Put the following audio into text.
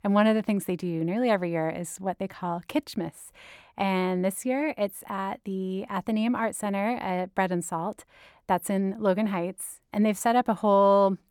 And one of the things they do nearly every year is what they call kitchmas. And this year it's at the Athenaeum Art Center at Bread and Salt, that's in Logan Heights. And they've set up a whole